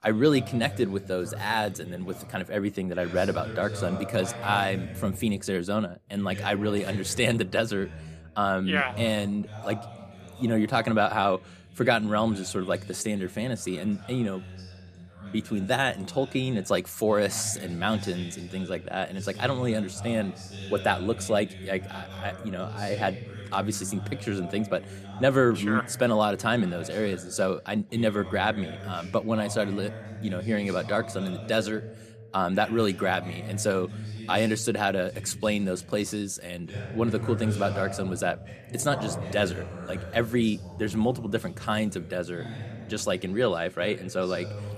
I really connected with those ads and then with kind of everything that I read about Dark Sun because I'm from Phoenix, Arizona, and like I really understand the desert. Um, yeah, and like you know, you're talking about how Forgotten Realms is sort of like the standard fantasy, and, and you know. Between that and Tolkien, it's like forests and mountains and things like that. And it's like, I don't really understand what that looks like. Like, I, I you know, I had obviously seen pictures and things, but never sure. spent a lot of time in those areas. And so I, it never grabbed me. Um, but when I started, you know, hearing about Dark Sun in the desert, um that really grabbed me. And so I understood how to explain those places. And one of the cool things about Dark Sun was that it's not just desert, like, every, there's multiple different kinds of desert just like in real life right and so like